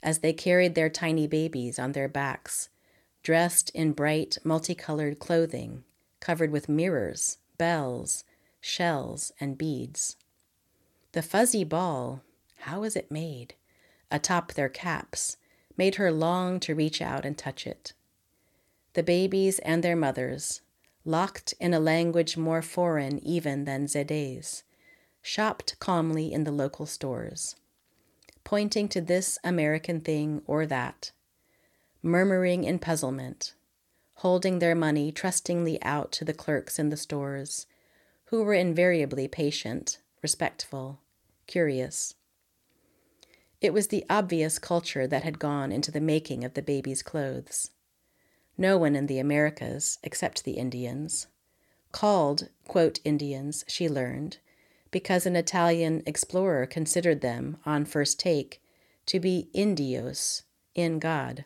as they carried their tiny babies on their backs, dressed in bright, multicolored clothing. Covered with mirrors, bells, shells, and beads. The fuzzy ball, how is it made? Atop their caps made her long to reach out and touch it. The babies and their mothers, locked in a language more foreign even than Zedé's, shopped calmly in the local stores, pointing to this American thing or that, murmuring in puzzlement. Holding their money trustingly out to the clerks in the stores, who were invariably patient, respectful, curious. It was the obvious culture that had gone into the making of the baby's clothes. No one in the Americas, except the Indians, called, quote, Indians, she learned, because an Italian explorer considered them, on first take, to be indios, in God